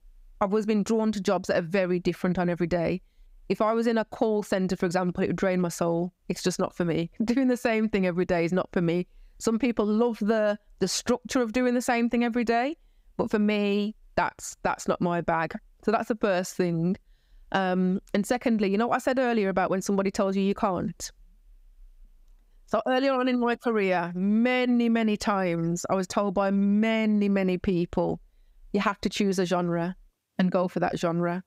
always been drawn to jobs that are very different on every day. If I was in a call center, for example, it would drain my soul. It's just not for me. Doing the same thing every day is not for me. Some people love the the structure of doing the same thing every day, but for me, that's that's not my bag. So that's the first thing. Um, and secondly you know what i said earlier about when somebody tells you you can't so earlier on in my career many many times i was told by many many people you have to choose a genre and go for that genre